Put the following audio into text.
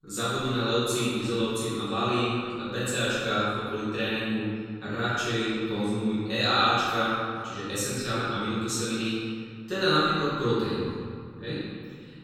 zabudni na leucín, izoleucín a valín, teda BCAčka v okolí tréningu a radšej konzumuj EAA, čiže esenciálne aminokyseliny, teda napríklad proteín.